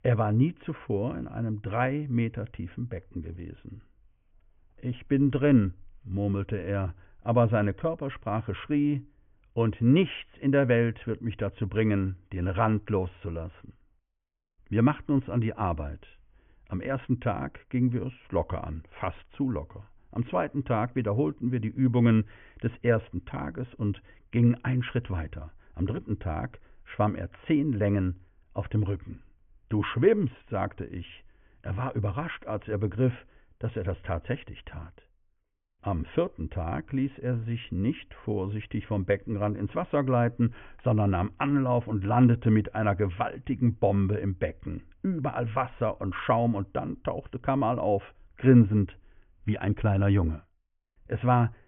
Er war nie zuvor in einem drei Meter tiefen Becken gewesen. Ich bin drin, murmelte er, aber seine Körpersprache schrie, und nichts in der Welt wird mich dazu bringen, den Rand loszulassen. Wir machten uns an die Arbeit. Am ersten Tag gingen wir es locker an, fast zu locker. Am zweiten Tag wiederholten wir die Übungen des ersten Tages und gingen einen Schritt weiter. Am dritten Tag schwamm er zehn Längen auf dem Rücken. Du schwimmst, sagte ich. Er war überrascht, als er begriff, dass er das tatsächlich tat. Am vierten Tag ließ er sich nicht vorsichtig vom Beckenrand ins Wasser gleiten, sondern nahm Anlauf und landete mit einer gewaltigen Bombe im Becken. Überall Wasser und Schaum und dann tauchte Kamal auf, grinsend wie ein kleiner Junge. Es war